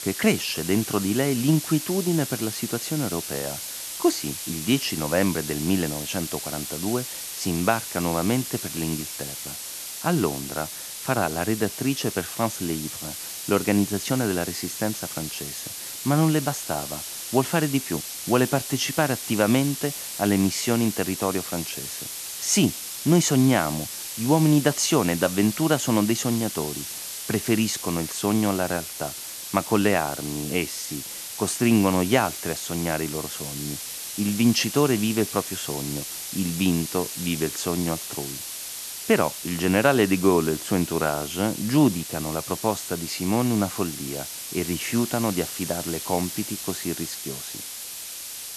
cresce dentro di lei l'inquietudine per la situazione europea. Così, il 10 novembre del 1942, si imbarca nuovamente per l'Inghilterra. A Londra farà la redattrice per France Livre, l'organizzazione della resistenza francese. Ma non le bastava, vuole fare di più, vuole partecipare attivamente alle missioni in territorio francese. Sì, noi sogniamo, gli uomini d'azione e d'avventura sono dei sognatori, preferiscono il sogno alla realtà, ma con le armi, essi costringono gli altri a sognare i loro sogni. Il vincitore vive il proprio sogno, il vinto vive il sogno altrui. Però il generale De Gaulle e il suo entourage giudicano la proposta di Simone una follia e rifiutano di affidarle compiti così rischiosi.